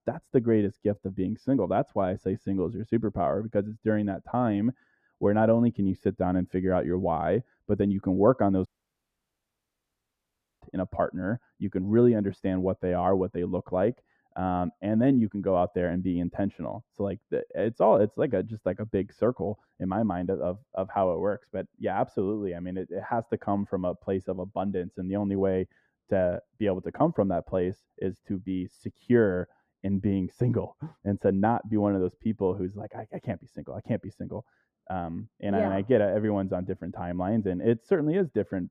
that's the greatest gift of being single. That's why I say single is your superpower, because it's during that time where not only can you sit down and figure out your why, but then you can work on those want in a partner. You can really understand what they are, what they look like. Um, and then you can go out there and be intentional. So, like, the, it's all, it's like a just like a big circle in my mind of, of, of how it works. But yeah, absolutely. I mean, it, it has to come from a place of abundance. And the only way to be able to come from that place is to be secure in being single and to not be one of those people who's like, I, I can't be single. I can't be single. Um, and yeah. I, I get it. everyone's on different timelines, and it certainly is different